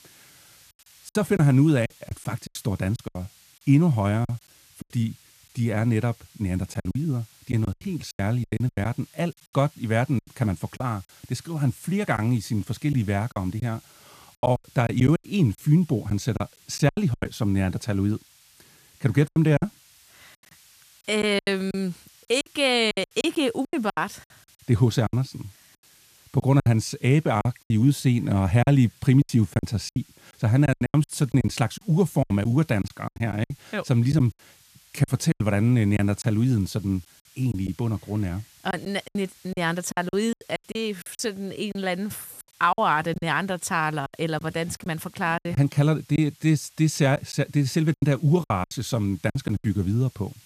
Så finder han ud af, at faktisk står danskere endnu højere, fordi de er netop neandertaloider. De er noget helt særligt i denne verden. Alt godt i verden kan man forklare. Det skriver han flere gange i sine forskellige værker om det her. Og der er i øvrigt en fynbo, han sætter særlig høj som neandertaloid. Kan du gætte, hvem det er? Øhm, ikke, ikke umiddelbart. Det er H.C. Andersen på grund af hans abeagtige udseende og herlige primitiv fantasi. Så han er nærmest sådan en slags urform af urdanskeren her, ikke? Jo. som ligesom kan fortælle, hvordan Neanderthaloiden sådan egentlig i bund og grund er. Og ne- ne- neandertal, er det sådan en eller anden f- afartet neandertaler, eller hvordan skal man forklare det? Han kalder det, det er det, det, det, det, selve den der urase, som danskerne bygger videre på.